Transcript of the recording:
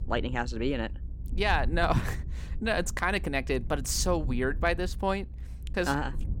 Lightning has to be in it. Yeah, no, no, it's kind of connected, but it's so weird by this point because